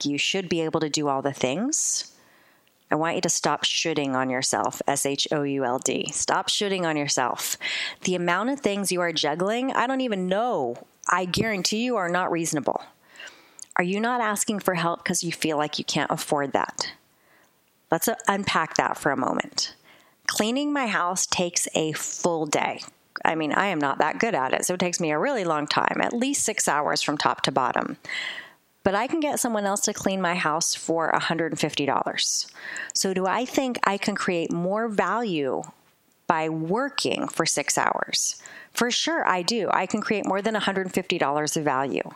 you should be able to do all the things? I want you to stop shooting on yourself. S H O U L D. Stop shooting on yourself. The amount of things you are juggling, I don't even know. I guarantee you are not reasonable. Are you not asking for help because you feel like you can't afford that? Let's unpack that for a moment. Cleaning my house takes a full day. I mean, I am not that good at it, so it takes me a really long time, at least six hours from top to bottom. But I can get someone else to clean my house for $150. So, do I think I can create more value by working for six hours? For sure, I do. I can create more than $150 of value.